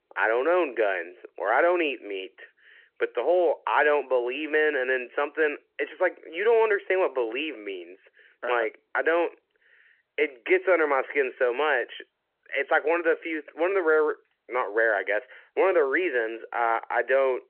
I don't own guns or I don't eat meat. But the whole I don't believe in and then something. It's just like you don't understand what believe means. Uh-huh. Like, I don't." It gets under my skin so much. It's like one of the few, one of the rare, not rare, I guess, one of the reasons uh, I don't